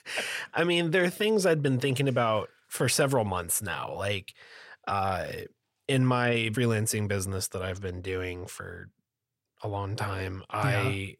i mean there are things i've been thinking about for several months now like uh, in my freelancing business that i've been doing for a long time yeah. i